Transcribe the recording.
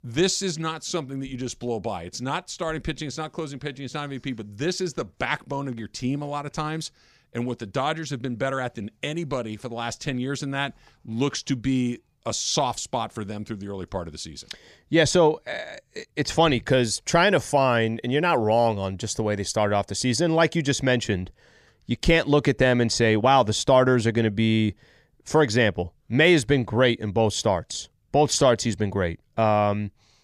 This is not something that you just blow by. It's not starting pitching, it's not closing pitching, it's not MVP, but this is the backbone of your team a lot of times. And what the Dodgers have been better at than anybody for the last 10 years in that looks to be a soft spot for them through the early part of the season. Yeah, so uh, it's funny because trying to find, and you're not wrong on just the way they started off the season, like you just mentioned, you can't look at them and say, wow, the starters are going to be, for example, May has been great in both starts. Both starts, he's been great. Um,